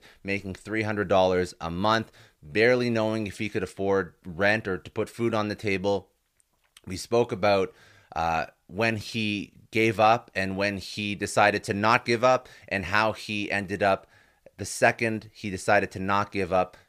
making $300 a month barely knowing if he could afford rent or to put food on the table we spoke about uh, when he Gave up and when he decided to not give up, and how he ended up the second he decided to not give up,